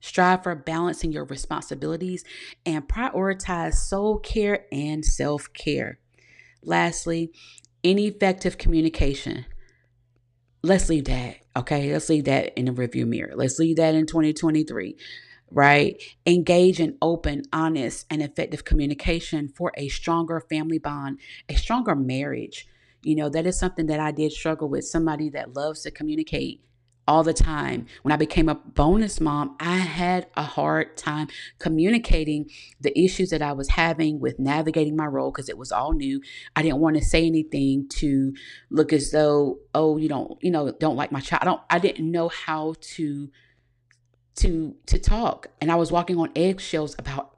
Strive for balancing your responsibilities and prioritize soul care and self care. Lastly, ineffective communication. Let's leave that, okay? Let's leave that in the review mirror. Let's leave that in 2023, right? Engage in open, honest, and effective communication for a stronger family bond, a stronger marriage. You know, that is something that I did struggle with. Somebody that loves to communicate. All the time when I became a bonus mom, I had a hard time communicating the issues that I was having with navigating my role because it was all new. I didn't want to say anything to look as though, oh, you don't, you know, don't like my child. I don't I didn't know how to to to talk. And I was walking on eggshells about